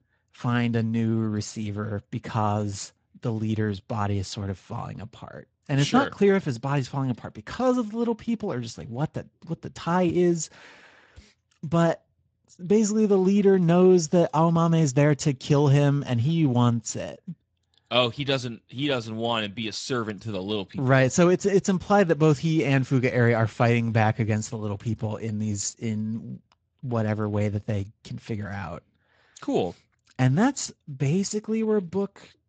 find a new receiver because the leader's body is sort of falling apart. And it's sure. not clear if his body's falling apart because of the little people or just like what the what the tie is, but basically the leader knows that Aomame is there to kill him, and he wants it. Oh, he doesn't. He doesn't want to be a servant to the little people, right? So it's it's implied that both he and Fuga Eri are fighting back against the little people in these in whatever way that they can figure out. Cool. And that's basically where book